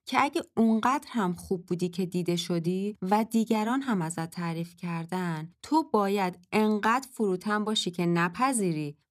که اگه اونقدر هم خوب بودی که دیده شدی و دیگران هم ازت تعریف کردن تو باید انقدر فروتن باشی که نپذیری